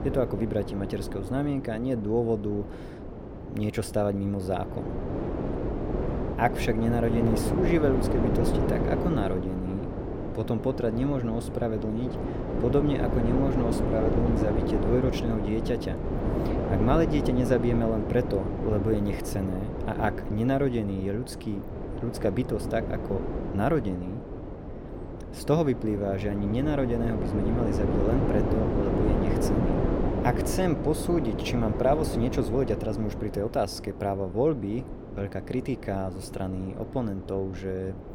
Je to ako vybratie materského znamienka, nie dôvodu niečo stávať mimo zákon. Ak však nenarodení sú živé ľudské bytosti tak ako narodení, potom potrat nemôžno ospravedlniť, podobne ako nemôžno ospravedlniť zabitie dvojročného dieťaťa. Ak malé dieťa nezabijeme len preto, lebo je nechcené, a ak nenarodený je ľudský, ľudská bytosť tak, ako narodený, z toho vyplýva, že ani nenarodeného by sme nemali zabíjať len preto, lebo je nechcený. Ak chcem posúdiť, či mám právo si niečo zvoliť, a teraz sme už pri tej otázke práva voľby, veľká kritika zo strany oponentov, že